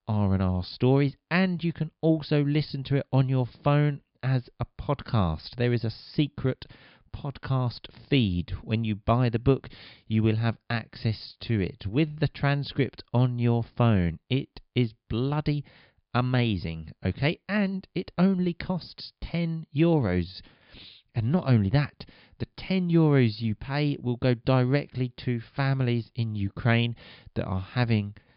r&r stories and you can also listen to it on your phone as a podcast there is a secret podcast feed when you buy the book you will have access to it with the transcript on your phone it is bloody Amazing. Okay. And it only costs 10 euros. And not only that, the 10 euros you pay will go directly to families in Ukraine that are having